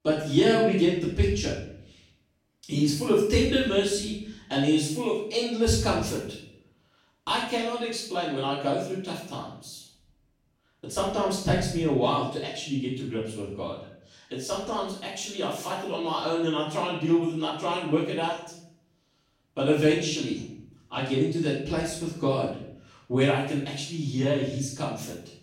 but here we get the picture. he is full of tender mercy and he is full of endless comfort. i cannot explain when i go through tough times. it sometimes takes me a while to actually get to grips with god. it sometimes actually i fight it on my own and i try and deal with it and i try and work it out. but eventually, I get into that place with God where I can actually hear His comfort